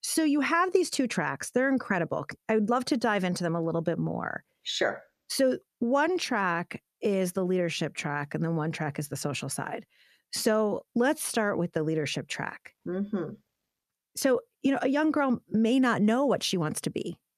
So you have these two tracks, they're incredible. I would love to dive into them a little bit more. Sure. So one track is the leadership track, and then one track is the social side. So let's start with the leadership track. Mm-hmm. So you know, a young girl may not know what she wants to be,